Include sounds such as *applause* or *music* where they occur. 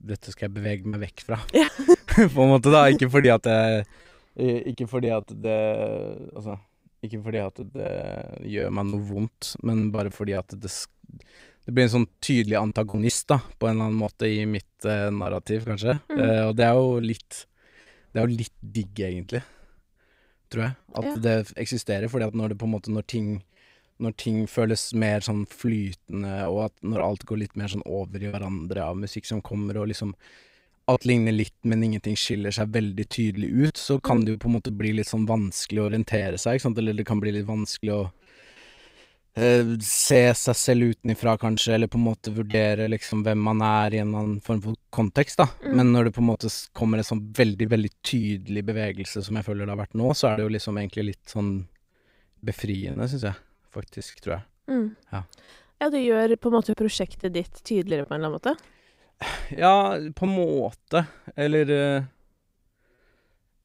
dette skal jeg bevege meg vekk fra, ja. *laughs* på en måte da. Ikke fordi, at jeg, ikke fordi at det Altså, ikke fordi at det, det gjør meg noe vondt, men bare fordi at det, det blir en sånn tydelig antagonist, da. På en eller annen måte, i mitt uh, narrativ kanskje. Mm. Uh, og det er, litt, det er jo litt digg, egentlig. Tror jeg at ja. Det eksisterer Fordi at når det på en måte når ting, når ting føles mer sånn flytende, og at når alt går litt mer sånn over i hverandre av ja, musikk som kommer, og liksom alt ligner litt, men ingenting skiller seg veldig tydelig ut, så kan det jo på en måte bli litt sånn vanskelig å orientere seg. ikke sant? Eller det kan bli litt vanskelig å Se seg selv utenifra, kanskje, eller på en måte vurdere liksom, hvem man er gjennom en form for kontekst. da. Mm. Men når det på en måte kommer en sånn veldig veldig tydelig bevegelse som jeg føler det har vært nå, så er det jo liksom egentlig litt sånn befriende, syns jeg. Faktisk, tror jeg. Mm. Ja. ja, det gjør på en måte prosjektet ditt tydeligere på en eller annen måte? Ja, på en måte. Eller